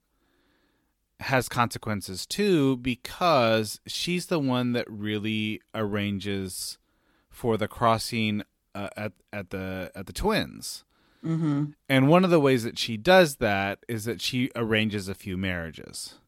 has consequences too, because she's the one that really arranges for the crossing uh, at, at, the, at the twins. Mm-hmm. and one of the ways that she does that is that she arranges a few marriages